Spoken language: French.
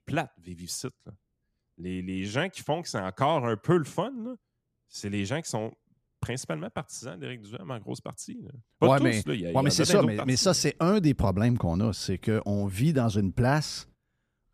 plate, Vivicite. Les, les gens qui font que c'est encore un peu le fun, là, c'est les gens qui sont principalement partisans d'Éric Duhaime en grosse partie. Oui, mais, ouais, mais, mais, mais, mais ça, c'est un des problèmes qu'on a. C'est qu'on vit dans une place.